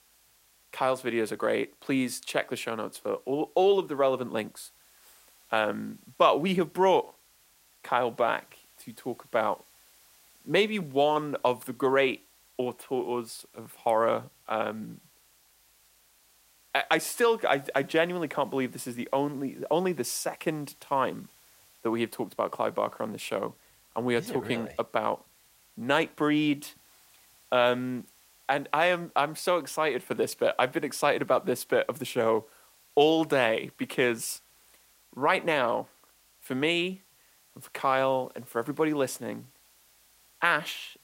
Kyle's videos are great. Please check the show notes for all all of the relevant links. Um, but we have brought Kyle back to talk about maybe one of the great. Authors of horror. Um, I, I still I, I genuinely can't believe this is the only only the second time that we have talked about Clive Barker on the show. And we are is talking really? about Nightbreed. Um, and I am I'm so excited for this bit. I've been excited about this bit of the show all day because right now, for me and for Kyle and for everybody listening. Ash